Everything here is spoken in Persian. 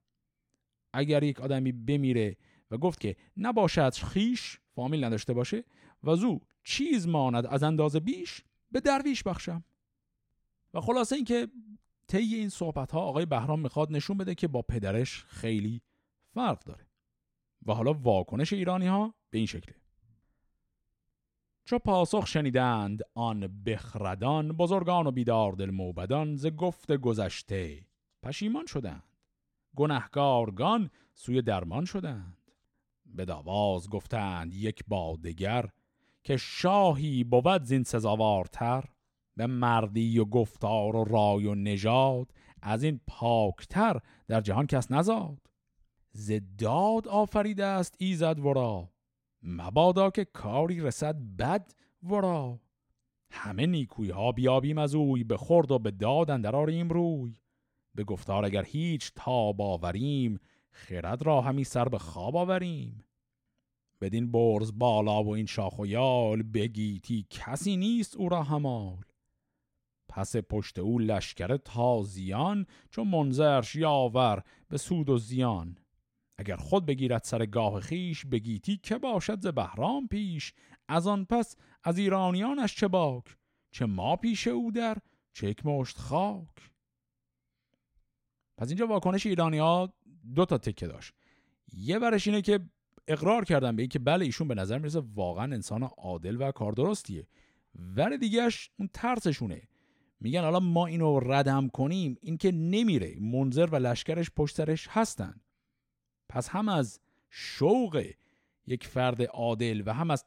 اگر یک آدمی بمیره و گفت که نباشد خیش فامیل نداشته باشه و زو چیز ماند از اندازه بیش به درویش بخشم و خلاصه اینکه طی این صحبت ها آقای بهرام میخواد نشون بده که با پدرش خیلی فرق داره و حالا واکنش ایرانی ها به این شکله چو پاسخ شنیدند آن بخردان بزرگان و بیدار دل ز گفت گذشته پشیمان شدند گنهگارگان سوی درمان شدند به داواز گفتند یک بادگر که شاهی بود زین سزاوارتر به مردی و گفتار و رای و نژاد از این پاکتر در جهان کس نزاد زداد آفریده است ایزد ورا مبادا که کاری رسد بد ورا همه نیکوی ها بیابیم از اوی به خورد و به داد در این روی به گفتار اگر هیچ تا باوریم خرد را همی سر به خواب آوریم بدین برز بالا و این شاخ و یال بگیتی کسی نیست او را همال پس پشت او لشکر تازیان چون منظرش یاور به سود و زیان اگر خود بگیرد سر گاه خیش بگیتی که باشد ز بهرام پیش از آن پس از ایرانیانش چه باک چه ما پیش او در چه مشت خاک پس اینجا واکنش ایرانی ها دو تا تکه داشت یه برش اینه که اقرار کردن به اینکه بله ایشون به نظر میرسه واقعا انسان عادل و کار درستیه ور دیگهش اون ترسشونه میگن حالا ما اینو ردم کنیم این که نمیره منظر و لشکرش پشترش هستن پس هم از شوق یک فرد عادل و هم از